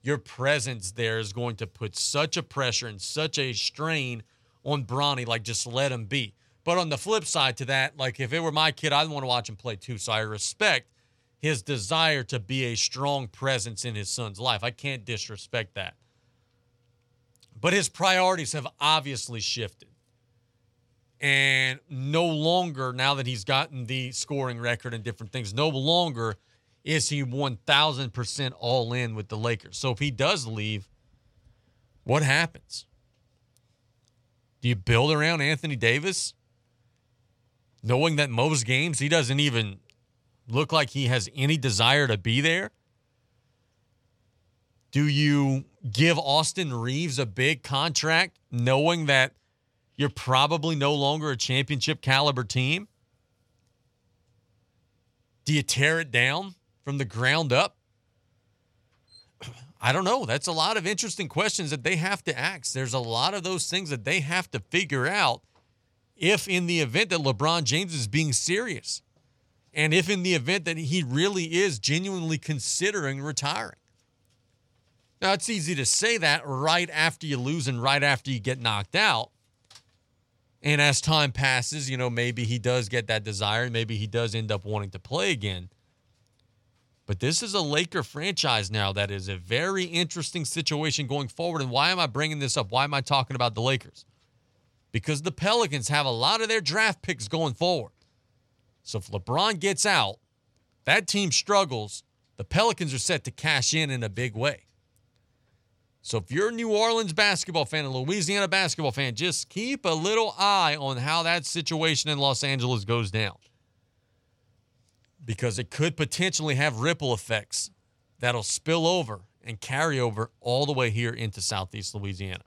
your presence there is going to put such a pressure and such a strain on Bronny, like just let him be. But on the flip side to that, like if it were my kid, I wouldn't want to watch him play too. So I respect his desire to be a strong presence in his son's life. I can't disrespect that. But his priorities have obviously shifted. And no longer, now that he's gotten the scoring record and different things, no longer is he 1,000% all in with the Lakers. So if he does leave, what happens? Do you build around Anthony Davis? Knowing that most games he doesn't even look like he has any desire to be there? Do you give Austin Reeves a big contract knowing that you're probably no longer a championship caliber team? Do you tear it down from the ground up? I don't know. That's a lot of interesting questions that they have to ask. There's a lot of those things that they have to figure out. If in the event that LeBron James is being serious, and if in the event that he really is genuinely considering retiring. Now, it's easy to say that right after you lose and right after you get knocked out. And as time passes, you know, maybe he does get that desire and maybe he does end up wanting to play again. But this is a Laker franchise now that is a very interesting situation going forward. And why am I bringing this up? Why am I talking about the Lakers? Because the Pelicans have a lot of their draft picks going forward. So if LeBron gets out, that team struggles, the Pelicans are set to cash in in a big way. So if you're a New Orleans basketball fan, a Louisiana basketball fan, just keep a little eye on how that situation in Los Angeles goes down. Because it could potentially have ripple effects that'll spill over and carry over all the way here into Southeast Louisiana